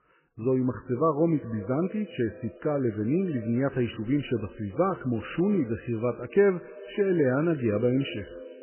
זוהי מחצבה רומית ביזנטית שסיפקה לבנים לבניית היישובים שבסביבה כמו שוני וחרבת עקב שאליה נגיע בהמשך.